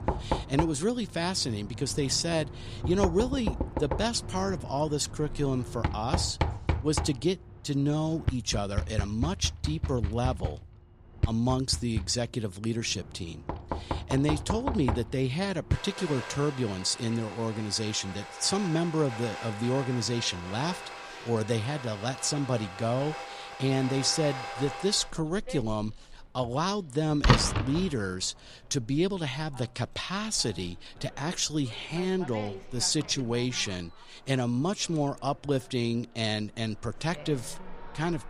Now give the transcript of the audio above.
And it was really fascinating because they said, you know, really the best part of all this curriculum for us was to get to know each other at a much deeper level amongst the executive leadership team. And they told me that they had a particular turbulence in their organization that some member of the of the organization left or they had to let somebody go, and they said that this curriculum allowed them as leaders to be able to have the capacity to actually handle the situation in a much more uplifting and and protective kind of uh,